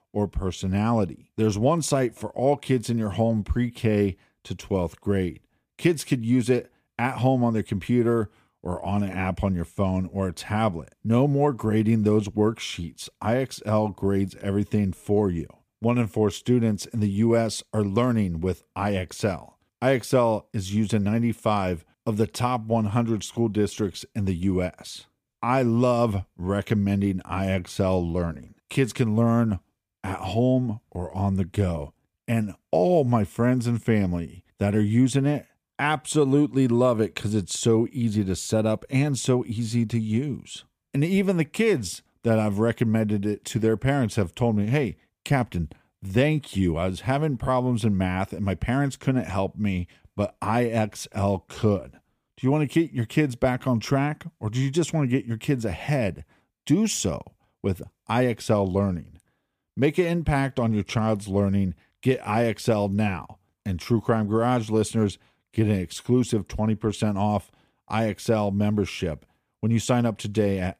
Or personality. There's one site for all kids in your home pre K to 12th grade. Kids could use it at home on their computer or on an app on your phone or a tablet. No more grading those worksheets. IXL grades everything for you. One in four students in the US are learning with IXL. IXL is used in 95 of the top 100 school districts in the US. I love recommending IXL learning. Kids can learn. At home or on the go. And all my friends and family that are using it absolutely love it because it's so easy to set up and so easy to use. And even the kids that I've recommended it to their parents have told me, hey, Captain, thank you. I was having problems in math and my parents couldn't help me, but IXL could. Do you want to get your kids back on track or do you just want to get your kids ahead? Do so with IXL Learning. Make an impact on your child's learning. Get IXL now, and True Crime Garage listeners get an exclusive twenty percent off IXL membership when you sign up today at